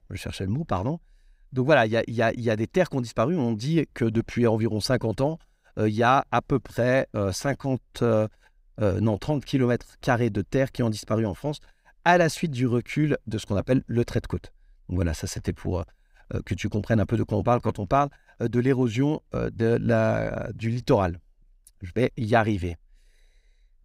je cherchais le mot, pardon. Donc voilà, il y, y, y a des terres qui ont disparu. On dit que depuis environ 50 ans, il euh, y a à peu près euh, 50, euh, non, 30 km2 de terres qui ont disparu en France à la suite du recul de ce qu'on appelle le trait de côte. Donc voilà, ça c'était pour euh, que tu comprennes un peu de quoi on parle quand on parle euh, de l'érosion euh, de la, euh, du littoral. Je vais y arriver.